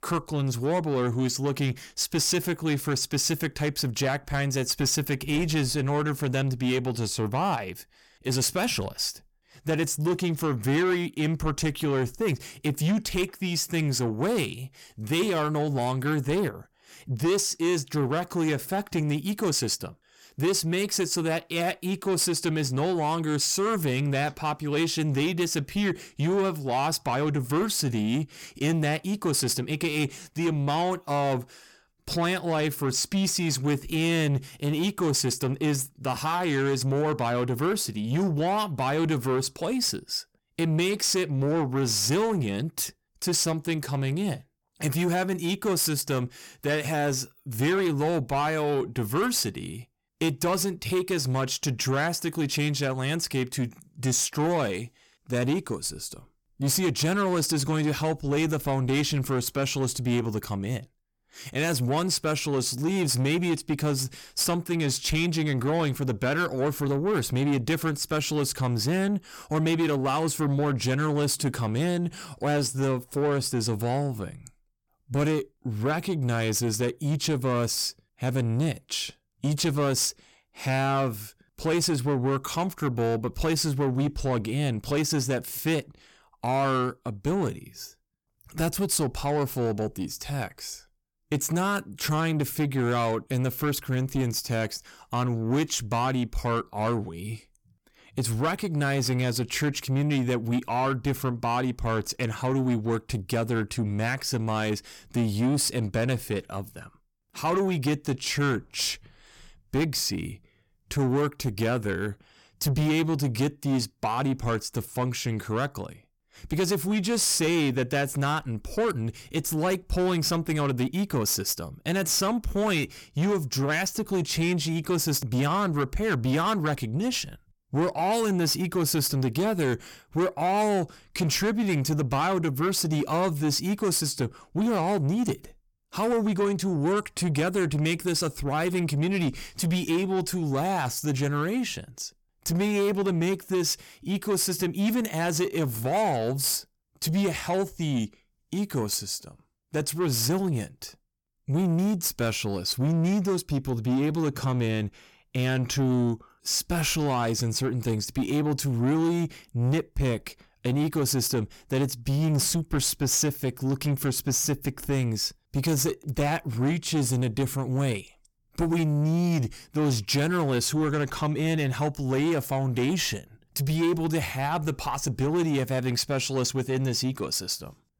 Kirkland's warbler, who is looking specifically for specific types of jackpines at specific ages in order for them to be able to survive, is a specialist that it's looking for very in particular things. If you take these things away, they are no longer there this is directly affecting the ecosystem this makes it so that, that ecosystem is no longer serving that population they disappear you have lost biodiversity in that ecosystem aka the amount of plant life or species within an ecosystem is the higher is more biodiversity you want biodiverse places it makes it more resilient to something coming in if you have an ecosystem that has very low biodiversity, it doesn't take as much to drastically change that landscape to destroy that ecosystem. You see, a generalist is going to help lay the foundation for a specialist to be able to come in. And as one specialist leaves, maybe it's because something is changing and growing for the better or for the worse. Maybe a different specialist comes in, or maybe it allows for more generalists to come in as the forest is evolving. But it recognizes that each of us have a niche. Each of us have places where we're comfortable, but places where we plug in, places that fit our abilities. That's what's so powerful about these texts. It's not trying to figure out in the first Corinthians text on which body part are we. It's recognizing as a church community that we are different body parts, and how do we work together to maximize the use and benefit of them? How do we get the church, Big C, to work together to be able to get these body parts to function correctly? Because if we just say that that's not important, it's like pulling something out of the ecosystem. And at some point, you have drastically changed the ecosystem beyond repair, beyond recognition we're all in this ecosystem together we're all contributing to the biodiversity of this ecosystem we are all needed how are we going to work together to make this a thriving community to be able to last the generations to be able to make this ecosystem even as it evolves to be a healthy ecosystem that's resilient we need specialists we need those people to be able to come in and to Specialize in certain things to be able to really nitpick an ecosystem that it's being super specific, looking for specific things because it, that reaches in a different way. But we need those generalists who are going to come in and help lay a foundation to be able to have the possibility of having specialists within this ecosystem.